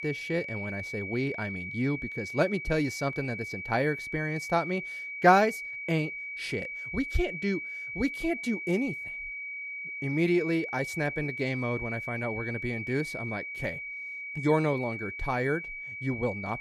this shit, and when I say we, I mean you because let me tell you something that this entire experience taught me. Guys, ain't shit. We can't do we can't do anything. Immediately, I snap into game mode when I find out we're going to be induced. I'm like, "Okay, you're no longer tired. You will